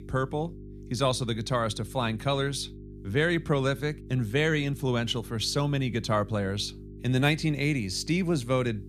Purple. He's also the guitarist of Flying Colors. Very prolific and very influential for so many guitar players. In the 1980s, Steve was voted